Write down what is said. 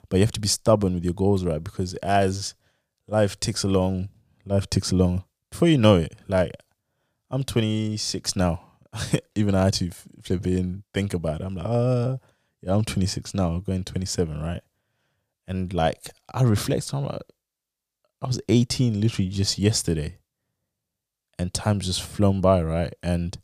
But you have to be stubborn with your goals, right? Because as life ticks along, life ticks along. Before you know it, like, I'm 26 now. Even I had to flip in and think about it. I'm like, uh, yeah, I'm 26 now. I'm going 27, right? And, like, I reflect on my- I was 18 literally just yesterday, and time's just flown by, right? And